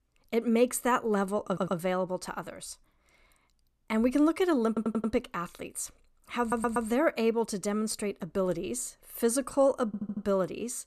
it makes that level available to others and we can look at olympic athletes how they're able to demonstrate abilities physical abilities